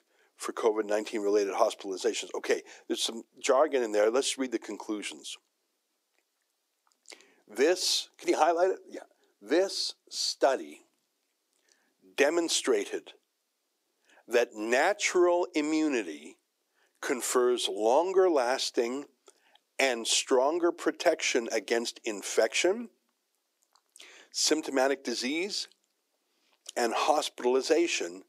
for COVID 19 related hospitalizations. Okay, there's some jargon in there. Let's read the conclusions. This, can you highlight it? Yeah. This study. Demonstrated that natural immunity confers longer lasting and stronger protection against infection, symptomatic disease, and hospitalization